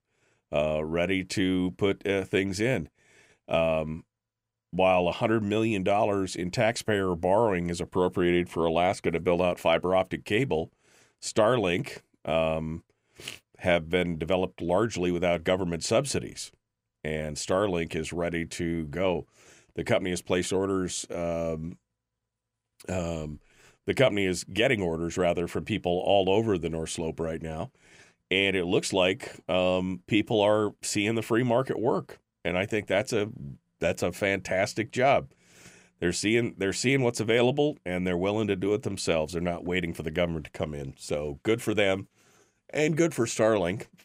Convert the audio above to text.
Uh, ready to put uh, things in. Um, while $100 million in taxpayer borrowing is appropriated for alaska to build out fiber optic cable, starlink um, have been developed largely without government subsidies, and starlink is ready to go. the company has placed orders. Um, um, the company is getting orders rather from people all over the north slope right now. And it looks like um, people are seeing the free market work, and I think that's a that's a fantastic job. They're seeing they're seeing what's available, and they're willing to do it themselves. They're not waiting for the government to come in. So good for them, and good for Starlink